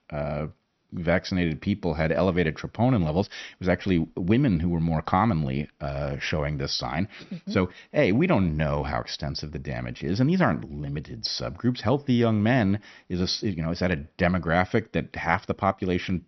uh, vaccinated people had elevated troponin levels it was actually women who were more commonly uh, showing this sign mm-hmm. so hey we don't know how extensive the damage is and these aren't limited subgroups healthy young men is a you know is that a demographic that half the population